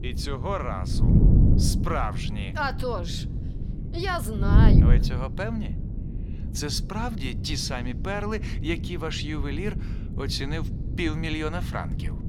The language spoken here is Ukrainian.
І цього разу справжні. тож, я знаю. Ви цього певні? Це справді ті самі перли, які ваш ювелір оцінив півмільйона франків.